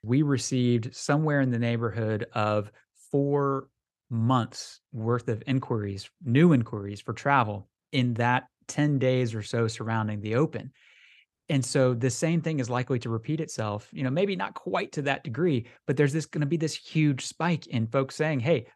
we received somewhere in the neighborhood of 4 months worth of inquiries new inquiries for travel in that 10 days or so surrounding the open and so the same thing is likely to repeat itself you know maybe not quite to that degree but there's this going to be this huge spike in folks saying hey